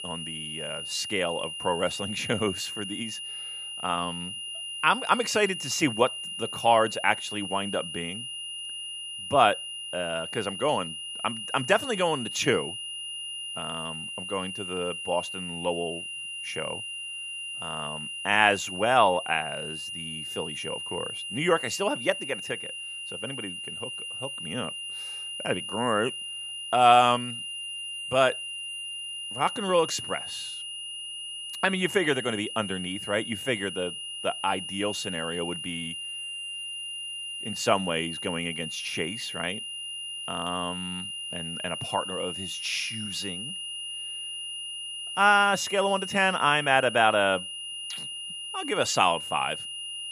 on the uh, scale of pro wrestling shows for these.'m um, I'm, I'm excited to see what the cards actually wind up being, but because uh, I'm going'm I'm, I'm definitely going to chew. Um, I'm going to the Boston Lowell show. Um, as well as the Philly show, of course. New York, I still have yet to get a ticket, so if anybody can hook hook me up, that'd be great. Um, but Rock and Roll Express—I mean, you figure they're going to be underneath, right? You figure the, the ideal scenario would be, in some ways, going against Chase, right? Um, and and a partner of his choosing. Uh, scale of one to ten, I'm at about a. I'll give a solid five.